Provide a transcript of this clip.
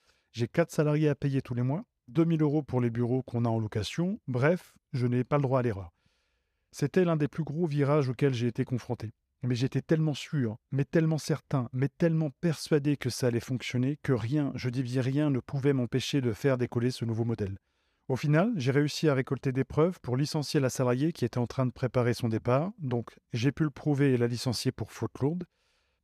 J'ai 4 salariés à payer tous les mois, 2000 euros pour les bureaux qu'on a en location, bref, je n'ai pas le droit à l'erreur. C'était l'un des plus gros virages auxquels j'ai été confronté. Mais j'étais tellement sûr, mais tellement certain, mais tellement persuadé que ça allait fonctionner que rien, je dis rien, ne pouvait m'empêcher de faire décoller ce nouveau modèle. Au final, j'ai réussi à récolter des preuves pour licencier la salariée qui était en train de préparer son départ, donc j'ai pu le prouver et la licencier pour faute lourde.